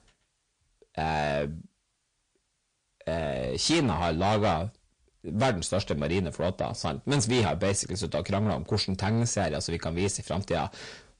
Kina verdens største sant? mens vi har om hvordan tegneserier vi vise i fremtiden.